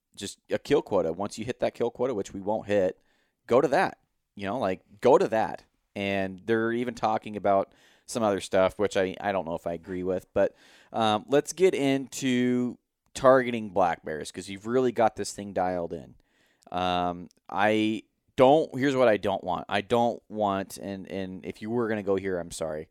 just a kill quota once you hit that kill quota which we won't hit go to that you know like go to that and they're even talking about some other stuff which i, I don't know if i agree with but um, let's get into targeting black bears because you've really got this thing dialed in um, i don't here's what i don't want i don't want and and if you were gonna go here i'm sorry